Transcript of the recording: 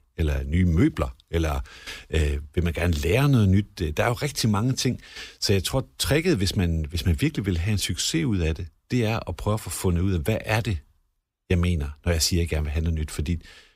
Eller nye møbler? Eller øh, vil man gerne lære noget nyt? Der er jo rigtig mange ting. Så jeg tror, at trækket, hvis man, hvis man virkelig vil have en succes ud af det, det er at prøve at få fundet ud af, hvad er det, jeg mener, når jeg siger, at jeg gerne vil have noget nyt. Fordi